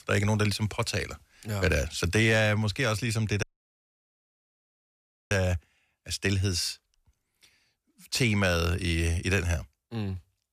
der er ikke nogen, der ligesom påtaler. Ja. Hvad det er? Så det er måske også ligesom det, der er stillhedstemaet i, i den her.